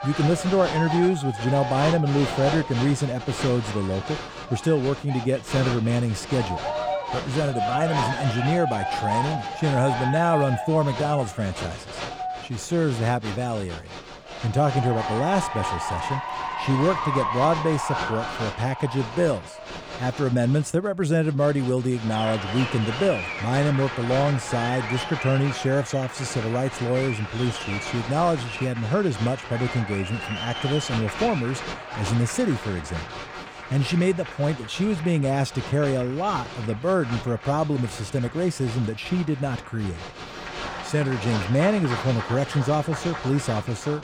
You can listen to our interviews with Janelle Bynum and Lou Frederick in recent episodes of The Local. We're still working to get Senator Manning scheduled. Representative Bynum is an engineer by training. She and her husband now run four McDonald's franchises. She serves the Happy Valley area. In talking to her about the last special session, she worked to get broad based support for a package of bills. After amendments that Representative Marty Wilde acknowledged weakened the bills, Bynum worked alongside district attorneys, sheriff's offices, civil rights lawyers, and police chiefs. She acknowledged that she hadn't heard as much public engagement from activists and reformers as in the city, for example. And she made the point that she was being asked to carry a lot of the burden for a problem of systemic racism that she did not create. Senator James Manning is a former corrections officer, police officer,